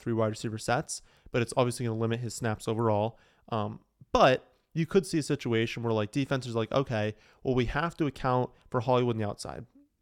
three wide receiver sets, but it's obviously going to limit his snaps overall. Um, but you could see a situation where, like, defense is like, okay, well, we have to account for Hollywood on the outside.